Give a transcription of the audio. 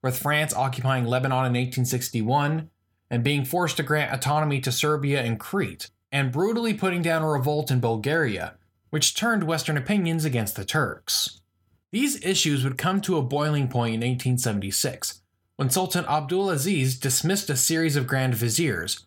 with France occupying Lebanon in 1861 and being forced to grant autonomy to Serbia and Crete. And brutally putting down a revolt in Bulgaria, which turned Western opinions against the Turks. These issues would come to a boiling point in 1876 when Sultan Abdul Aziz dismissed a series of Grand Viziers,